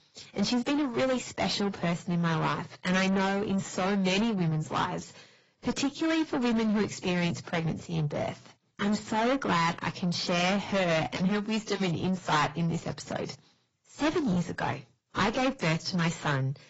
and she's been a really special person in my life, and I know in so many women's lives, particularly for women who experience pregnancy and birth. I'm so glad I can share her and her wisdom and insight in this episode. Seven years ago, I gave birth to my son